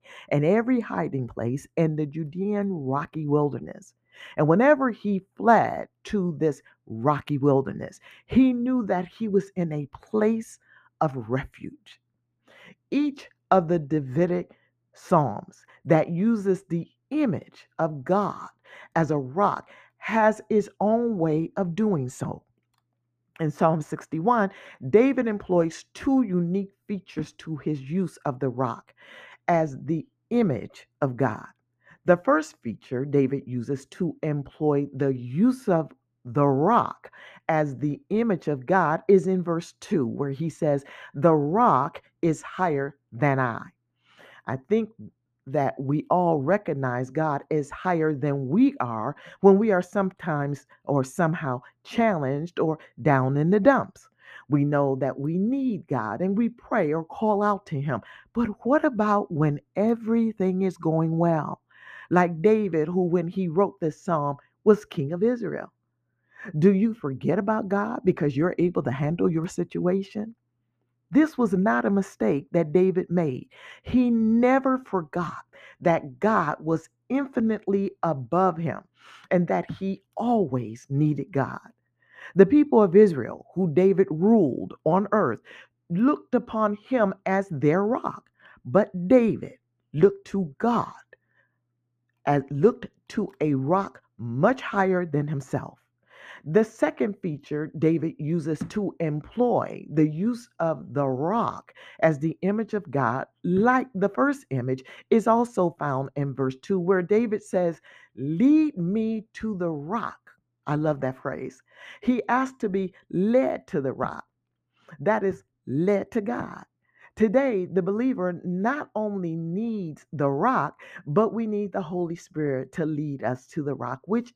and every hiding place in the Judean rocky wilderness. And whenever he fled to this rocky wilderness, he knew that he was in a place of refuge. Each of the Davidic Psalms that uses the image of God as a rock has its own way of doing so. In Psalm 61, David employs two unique features to his use of the rock as the image of God. The first feature David uses to employ the use of the rock as the image of God is in verse 2, where he says, The rock is higher than I. I think. That we all recognize God is higher than we are when we are sometimes or somehow challenged or down in the dumps. We know that we need God and we pray or call out to Him. But what about when everything is going well? Like David, who, when he wrote this psalm, was king of Israel. Do you forget about God because you're able to handle your situation? This was not a mistake that David made. He never forgot that God was infinitely above him and that he always needed God. The people of Israel, who David ruled on earth, looked upon him as their rock, but David looked to God as looked to a rock much higher than himself. The second feature David uses to employ the use of the rock as the image of God, like the first image, is also found in verse 2, where David says, Lead me to the rock. I love that phrase. He asked to be led to the rock, that is, led to God. Today, the believer not only needs the rock, but we need the Holy Spirit to lead us to the rock, which